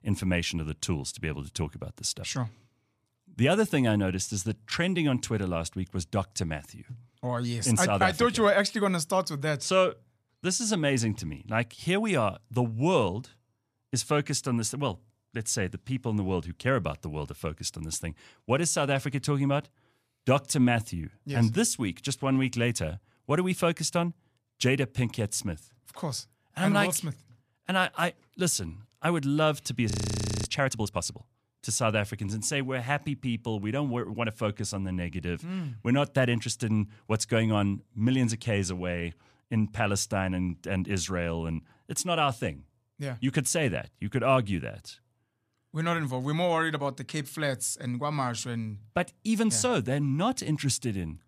information or the tools to be able to talk about this stuff. Sure. The other thing I noticed is that trending on Twitter last week was Dr. Matthew. Oh yes. In I, South I, I Africa. thought you were actually going to start with that. So this is amazing to me. Like here we are, the world is focused on this. Well, let's say the people in the world who care about the world are focused on this thing. What is South Africa talking about? Dr. Matthew. Yes. And this week, just one week later, what are we focused on? Jada Pinkett Smith. Of course. And I'm like, smith. And I, I listen, I would love to be as charitable as possible to South Africans and say we're happy people. We don't want to focus on the negative. Mm. We're not that interested in what's going on millions of K's away in Palestine and, and Israel. And it's not our thing. Yeah, You could say that. You could argue that. We're not involved. We're more worried about the Cape Flats and Guamashu. But even yeah. so, they're not interested in